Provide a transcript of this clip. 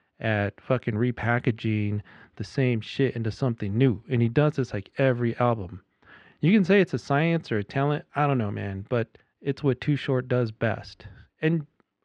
at fucking repackaging the same shit into something new. And he does this like every album. You can say it's a science or a talent. I don't know, man, but it's what Too Short does best. And